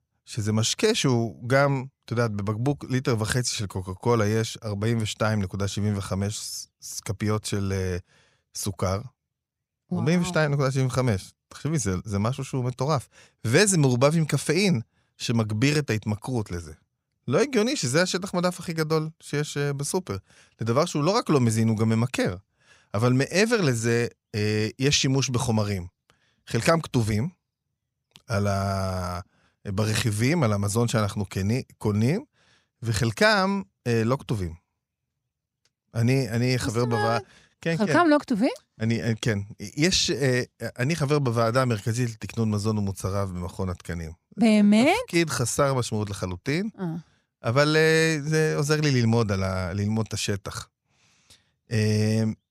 שזה משקה שהוא גם, את יודעת, בבקבוק ליטר וחצי של קוקה קולה יש 42.75 כפיות ס- של uh, סוכר. Wow. 42.75, תחשבי, זה, זה משהו שהוא מטורף. וזה מעורבב עם קפאין שמגביר את ההתמכרות לזה. לא הגיוני שזה השטח מדף הכי גדול שיש uh, בסופר. זה דבר שהוא לא רק לא מזין, הוא גם ממכר. אבל מעבר לזה, uh, יש שימוש בחומרים. חלקם כתובים, על ה... ברכיבים, על המזון שאנחנו קונים, וחלקם אה, לא כתובים. אני, אני חבר בוועדה... מה זאת כן, חלקם כן. לא כתובים? אני, כן. יש, אה, אני חבר בוועדה המרכזית לתקנון מזון ומוצריו במכון התקנים. באמת? מפקיד חסר משמעות לחלוטין, oh. אבל אה, זה עוזר לי ללמוד על ה... ללמוד את השטח. Um,